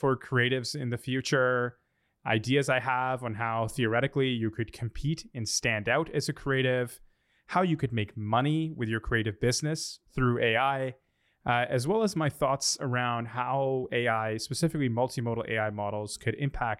creatives in the future, ideas I have on how theoretically you could compete and stand out as a creative, how you could make money with your creative business through AI, uh, as well as my thoughts around how AI, specifically multimodal AI models, could